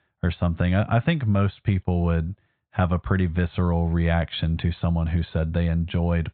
or something, I, I think most people would have a pretty visceral reaction to someone who said they enjoyed